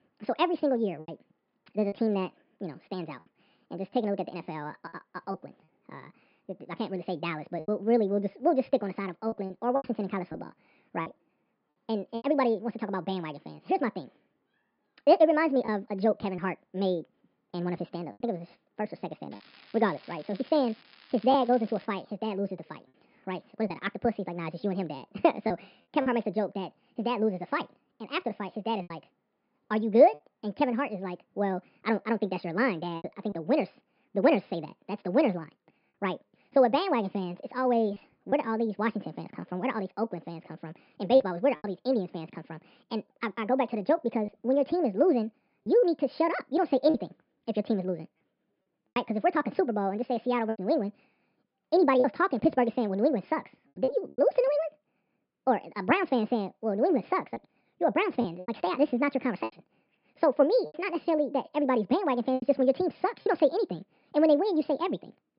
so every single year right there's a team that you know stands out and just taking a look at the nfl uh, uh, uh, oakland uh, i can't really say dallas but we'll really we'll just we'll just stick on the side of oakland or washington in college football right and and everybody wants to talk about bandwagon fans here's my thing it reminds me of a joke Kevin Hart made in one of his stand-ups. I think it was his first or second stand-up. Regardless, right? So he's saying his dad goes into a fight, his dad loses the fight. Right? What is that? An octopus? He's like, nah, it's just you and him, dad. so Kevin Hart makes a joke that his dad loses the fight. And after the fight, his dad is like, Are you good? And Kevin Hart is like, Well, I don't I don't think that's your line, Dad. I think the winners, the winners say that. That's the winner's line Right So with bandwagon fans It's always Where do all these Washington fans come from Where do all these Oakland fans come from And baseball Where do all these Indians fans come from And I, I go back to the joke Because when your team Is losing You need to shut up You don't say anything If your team is losing Right Because if we're talking Super Bowl And just say it's Seattle versus New England Anybody else talking Pittsburgh is saying Well New England sucks Then you lose to New England or a Browns fan saying, "Well, New England sucks." Like, you're a Browns fan. Like, stay out. This is not your conversation. So, for me, it's not necessarily that everybody's bandwagon fans. It's just when your team sucks, you don't say anything. And when they win, you say everything.